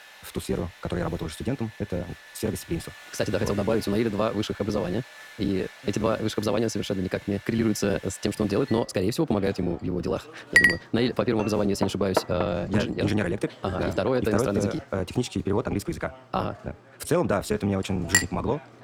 в ту сферу, в которой я работал уже студентом. Это сфера гостеприимства. Кстати, да, вот. хотел добавить, у Наиля два высших образования. И... Эти два высших образования совершенно никак не коррелируются с тем, что он делает, но, скорее всего, помогают ему в его делах, я думаю. Наиль, по первому образованию, если я не ошибаюсь, я инженер электрик. Ага. Да. И второе, и это иностранные это языки. Технический перевод английского языка. Ага. Да. В целом, да, все это мне очень в жизни помогло,